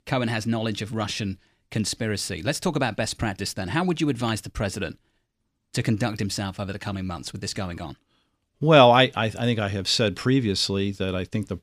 Cohen has knowledge of Russian conspiracy. Let's talk about best practice then. How would you advise the president to conduct himself over the coming months with this going on? Well, I, I, I think I have said previously that I think the